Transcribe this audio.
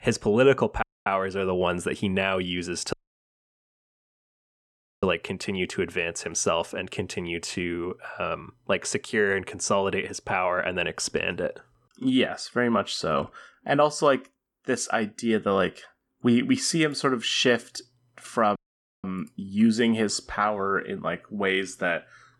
His political powers are the ones that he now uses to like continue to advance himself and continue to um, like secure and consolidate his power and then expand it. Yes, very much so. And also like this idea that like we we see him sort of shift from using his power in like ways that